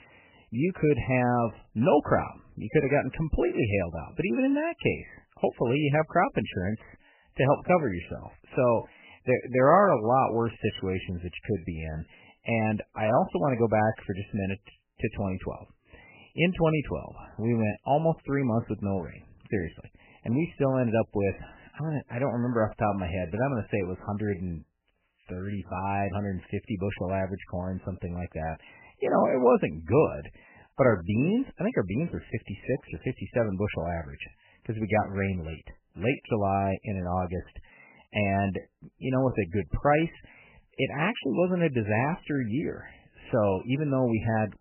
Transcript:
You could have no crop. You could have gotten completely hailed out. But even in that case, hopefully you have crop insurance to help cover yourself. So there, there are a lot worse situations that you could be in. And I also want to go back for just a minute to 2012. In 2012, we went almost three months with no rain, seriously. And we still ended up with, I'm gonna, I don't remember off the top of my head, but I'm going to say it was 135, 150 bushel average corn, something like that. You know, it wasn't good, but our beans, I think our beans were 56 or 57 bushel average because we got rain late, late July and in August. And, you know, with a good price, it actually wasn't a disaster year. So, even though we had